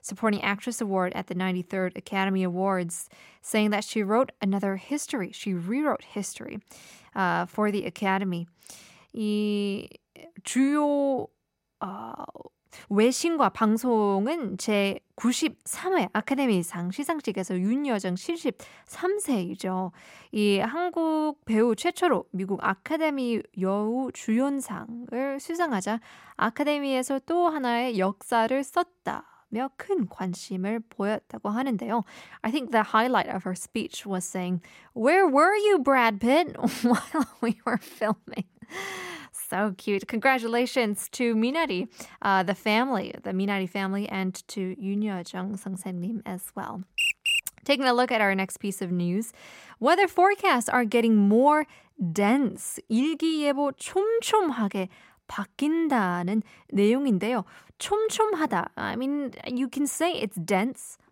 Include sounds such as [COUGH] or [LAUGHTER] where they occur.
Supporting Actress Award at the 93rd Academy Awards, saying that she wrote another history. She rewrote history uh, for the Academy. [LAUGHS] 외신과 방송은 제93회 아카데미상 시상식에서 윤여정 73세이죠. 이 한국 배우 최초로 미국 아카데미 여우 주연상을 수상하자 아카데미에서 또 하나의 역사를 썼다며 큰 관심을 보였다고 하는데요. I think the highlight of her speech was saying, "Where were you, Brad Pitt while we were filming?" so cute congratulations to minati uh, the family the minati family and to yunia jung Sung nim as well taking a look at our next piece of news weather forecasts are getting more dense i mean you can say it's dense